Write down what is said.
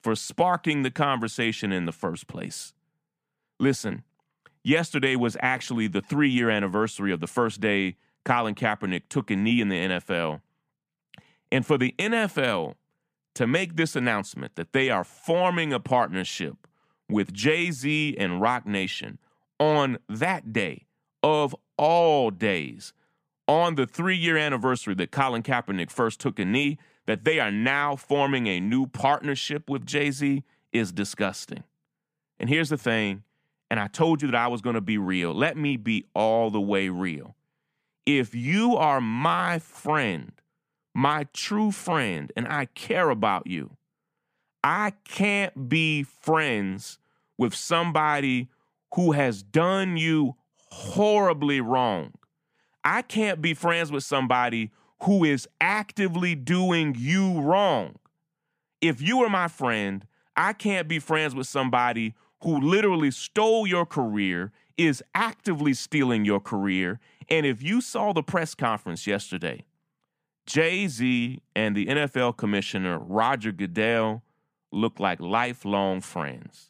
for sparking the conversation in the first place listen yesterday was actually the 3 year anniversary of the first day Colin Kaepernick took a knee in the NFL and for the NFL to make this announcement that they are forming a partnership with Jay-Z and Rock Nation on that day of all days on the three year anniversary that Colin Kaepernick first took a knee, that they are now forming a new partnership with Jay Z is disgusting. And here's the thing, and I told you that I was gonna be real. Let me be all the way real. If you are my friend, my true friend, and I care about you, I can't be friends with somebody who has done you Horribly wrong. I can't be friends with somebody who is actively doing you wrong. If you are my friend, I can't be friends with somebody who literally stole your career, is actively stealing your career, and if you saw the press conference yesterday, Jay-Z and the NFL commissioner Roger Goodell look like lifelong friends.